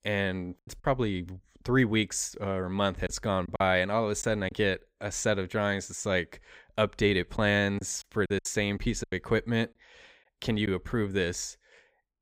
And it's probably. Three weeks or a month has gone by, and all of a sudden, I get a set of drawings that's like updated plans for this same piece of equipment. Can you approve this?